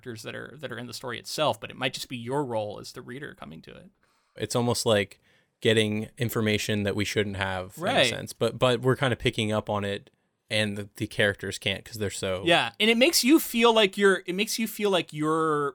that are that are in the story itself but it might just be your role as the reader coming to it. It's almost like getting information that we shouldn't have right. in a sense but but we're kind of picking up on it and the, the characters can't because they're so yeah and it makes you feel like you're it makes you feel like you're